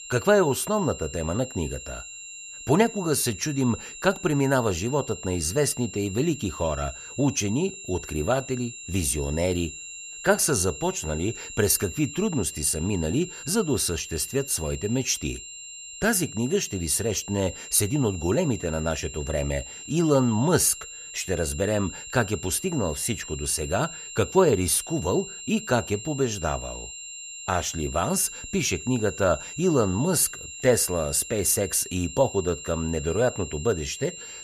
Каква е основната тема на книгата? Понякога се чудим как преминава животът на известните и велики хора учени, откриватели, визионери как са започнали, през какви трудности са минали, за да осъществят своите мечти тази книга ще ви срещне с един от големите на нашето време – Илан Мъск. Ще разберем как е постигнал всичко до сега, какво е рискувал и как е побеждавал. Ашли Ванс пише книгата «Илан Мъск, Тесла, SpaceX и походът към невероятното бъдеще»